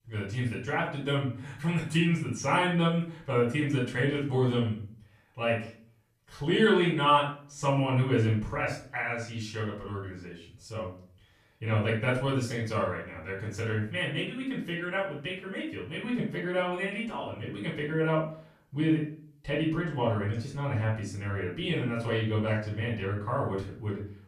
from the teams that drafted them, from the teams that signed them, from the teams that traded for them. Like, clearly, not someone who has impressed as he showed up at organization. So, you know, like that's where the Saints are right now. They're considering, man, maybe we can figure it out with Baker Mayfield. Maybe we can figure it out with Andy Dalton. Maybe we can figure it out with. Teddy Bridgewater and it's just not a happy scenario to be in. And that's why you go back to man, Derek Carr would would,